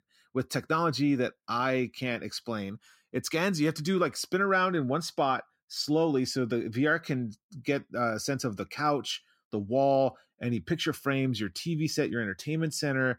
with technology that i can't explain it scans you have to do like spin around in one spot slowly so the vr can get a sense of the couch the wall, any picture frames, your TV set, your entertainment center,